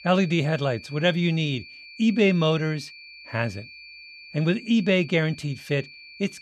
LED headlights, whatever you need, eBay Motors has it. And with eBay Guaranteed Fit, it's